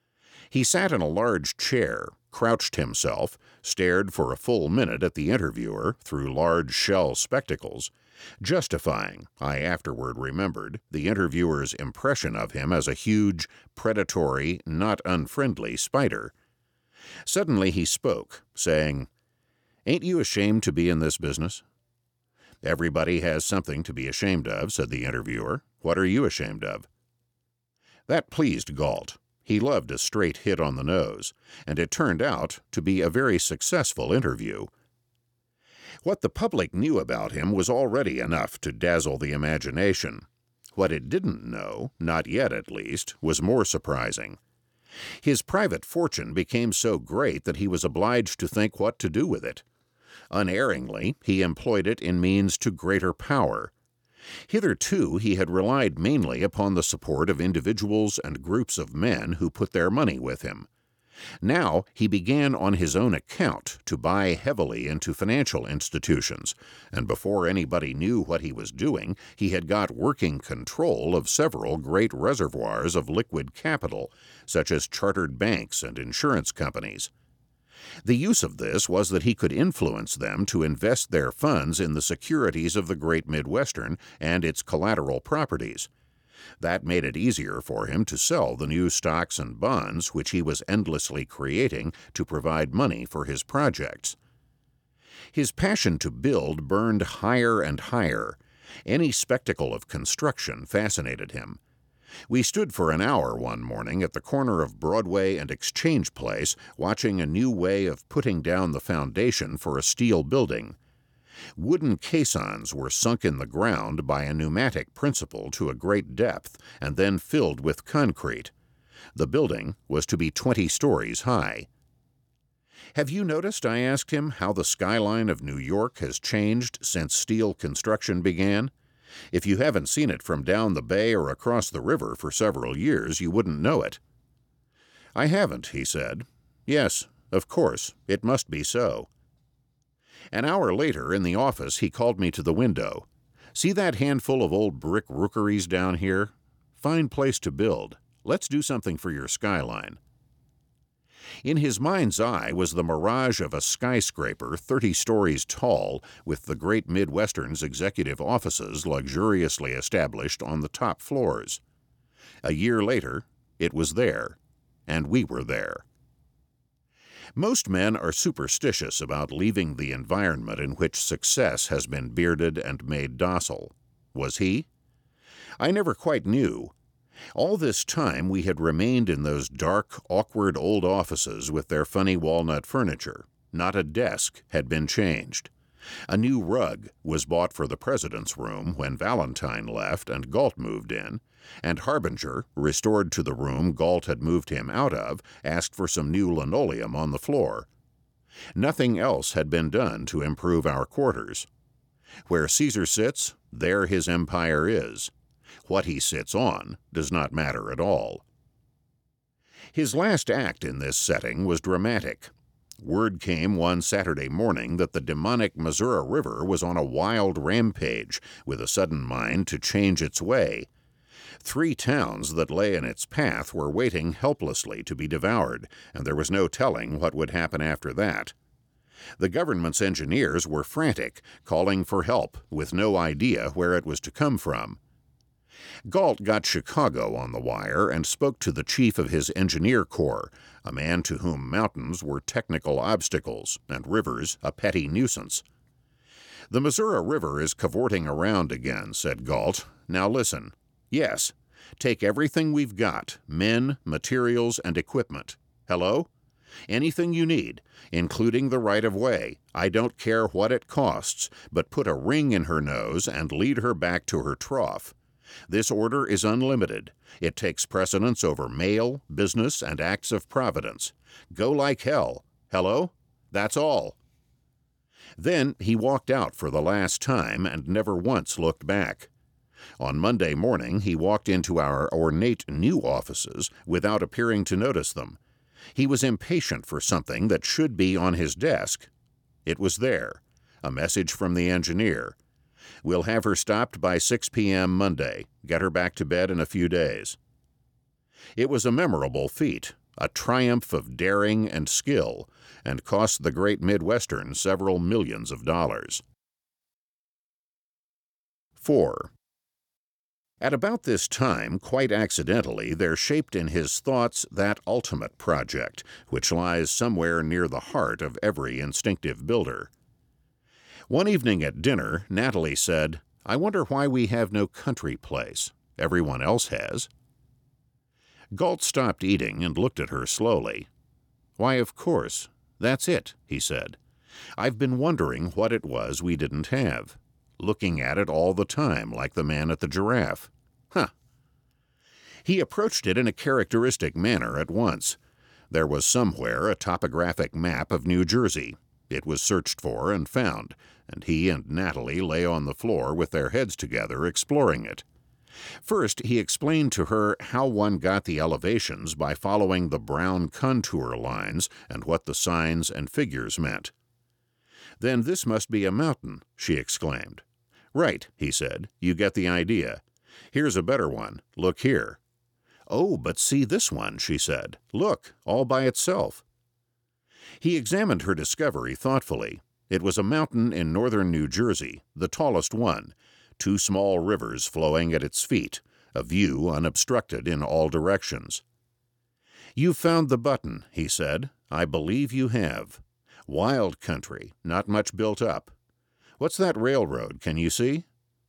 He sat in a large chair, crouched himself, stared for a full minute at the interviewer through large shell spectacles, justifying, I afterward remembered, the interviewer's impression of him as a huge, predatory, not unfriendly spider. Suddenly he spoke, saying, Ain't you ashamed to be in this business? Everybody has something to be ashamed of, said the interviewer. What are you ashamed of? That pleased Galt. He loved a straight hit on the nose, and it turned out to be a very successful interview. What the public knew about him was already enough to dazzle the imagination. What it didn't know, not yet at least, was more surprising. His private fortune became so great that he was obliged to think what to do with it. Unerringly, he employed it in means to greater power. Hitherto, he had relied mainly upon the support of individuals and groups of men who put their money with him. Now, he began on his own account to buy heavily into financial institutions, and before anybody knew what he was doing, he had got working control of several great reservoirs of liquid capital, such as chartered banks and insurance companies. The use of this was that he could influence them to invest their funds in the securities of the great midwestern and its collateral properties. That made it easier for him to sell the new stocks and bonds which he was endlessly creating to provide money for his projects. His passion to build burned higher and higher. Any spectacle of construction fascinated him. We stood for an hour one morning at the corner of Broadway and Exchange Place watching a new way of putting down the foundation for a steel building wooden caissons were sunk in the ground by a pneumatic principle to a great depth and then filled with concrete the building was to be 20 stories high have you noticed i asked him how the skyline of new york has changed since steel construction began if you haven't seen it from down the bay or across the river for several years you wouldn't know it. "I haven't," he said. "Yes, of course, it must be so." An hour later in the office he called me to the window. "See that handful of old brick rookeries down here? Fine place to build. Let's do something for your skyline." In his mind's eye was the mirage of a skyscraper thirty stories tall with the great Midwestern's executive offices luxuriously established on the top floors. A year later it was there and we were there. Most men are superstitious about leaving the environment in which success has been bearded and made docile. Was he? I never quite knew. All this time we had remained in those dark, awkward old offices with their funny walnut furniture. Not a desk had been changed. A new rug was bought for the president's room when Valentine left and Galt moved in, and Harbinger, restored to the room Galt had moved him out of, asked for some new linoleum on the floor. Nothing else had been done to improve our quarters. Where Caesar sits, there his empire is. What he sits on does not matter at all. His last act in this setting was dramatic. Word came one Saturday morning that the demonic Missouri River was on a wild rampage with a sudden mind to change its way. Three towns that lay in its path were waiting helplessly to be devoured, and there was no telling what would happen after that. The government's engineers were frantic, calling for help with no idea where it was to come from. Galt got Chicago on the wire and spoke to the chief of his engineer corps, a man to whom mountains were technical obstacles and rivers a petty nuisance. The Missouri River is cavorting around again, said Galt. Now listen. Yes, take everything we've got, men, materials, and equipment. Hello? Anything you need, including the right of way, I don't care what it costs, but put a ring in her nose and lead her back to her trough. This order is unlimited. It takes precedence over mail, business, and acts of Providence. Go like hell. Hello? That's all. Then he walked out for the last time and never once looked back. On Monday morning he walked into our ornate new offices without appearing to notice them. He was impatient for something that should be on his desk. It was there. A message from the engineer. We'll have her stopped by 6 p.m. Monday. Get her back to bed in a few days. It was a memorable feat, a triumph of daring and skill, and cost the great Midwestern several millions of dollars. 4. At about this time, quite accidentally, there shaped in his thoughts that ultimate project which lies somewhere near the heart of every instinctive builder. One evening at dinner, Natalie said, I wonder why we have no country place. Everyone else has. Galt stopped eating and looked at her slowly. Why, of course, that's it, he said. I've been wondering what it was we didn't have. Looking at it all the time, like the man at the giraffe. Huh. He approached it in a characteristic manner at once. There was somewhere a topographic map of New Jersey. It was searched for and found, and he and Natalie lay on the floor with their heads together exploring it. First, he explained to her how one got the elevations by following the brown contour lines and what the signs and figures meant. Then this must be a mountain, she exclaimed. Right, he said, you get the idea. Here's a better one. Look here. Oh, but see this one, she said. Look, all by itself he examined her discovery thoughtfully it was a mountain in northern new jersey the tallest one two small rivers flowing at its feet a view unobstructed in all directions you've found the button he said i believe you have wild country not much built up what's that railroad can you see